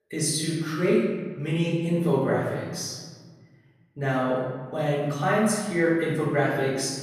is to create mini infographics. Now, when clients hear infographics,